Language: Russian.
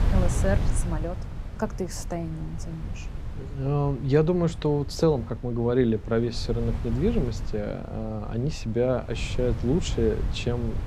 ЛСР, самолет. Как ты их состояние оценишь? Я думаю, что в целом, как мы говорили про весь рынок недвижимости, они себя ощущают лучше, чем